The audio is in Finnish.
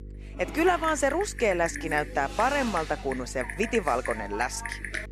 Että kyllä vaan se ruskea läski näyttää paremmalta kuin se vitivalkoinen läski.